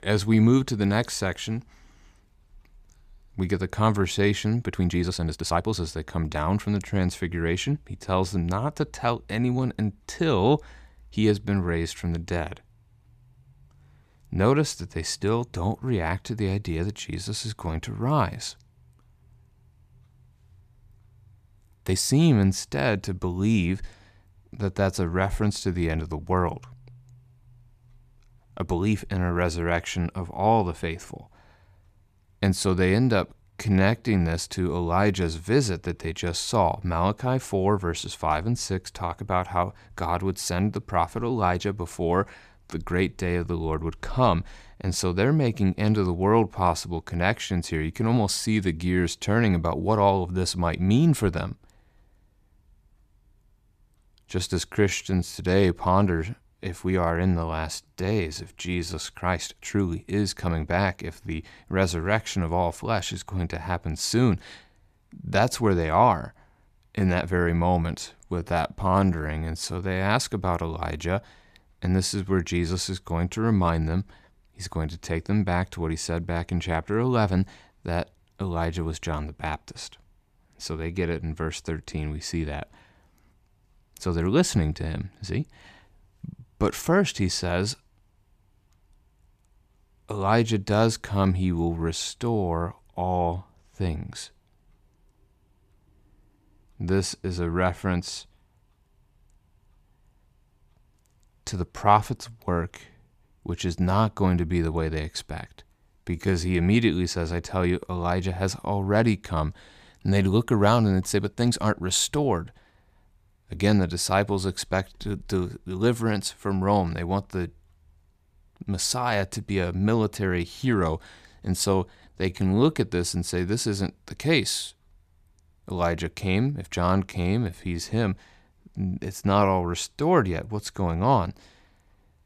as we move to the next section. We get the conversation between Jesus and his disciples as they come down from the Transfiguration. He tells them not to tell anyone until he has been raised from the dead. Notice that they still don't react to the idea that Jesus is going to rise. They seem instead to believe that that's a reference to the end of the world, a belief in a resurrection of all the faithful. And so they end up connecting this to Elijah's visit that they just saw. Malachi 4, verses 5 and 6 talk about how God would send the prophet Elijah before the great day of the Lord would come. And so they're making end of the world possible connections here. You can almost see the gears turning about what all of this might mean for them. Just as Christians today ponder. If we are in the last days, if Jesus Christ truly is coming back, if the resurrection of all flesh is going to happen soon, that's where they are in that very moment with that pondering. And so they ask about Elijah, and this is where Jesus is going to remind them. He's going to take them back to what he said back in chapter 11 that Elijah was John the Baptist. So they get it in verse 13, we see that. So they're listening to him, see? But first, he says, Elijah does come, he will restore all things. This is a reference to the prophet's work, which is not going to be the way they expect. Because he immediately says, I tell you, Elijah has already come. And they'd look around and they'd say, But things aren't restored. Again, the disciples expect deliverance from Rome. They want the Messiah to be a military hero. And so they can look at this and say, this isn't the case. Elijah came, if John came, if he's him, it's not all restored yet. What's going on?